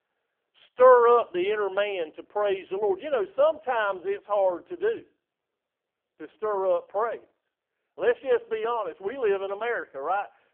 stir up the inner man to praise the Lord. You know, sometimes it's hard to do to stir up praise. Let's just be honest. We live in America, right?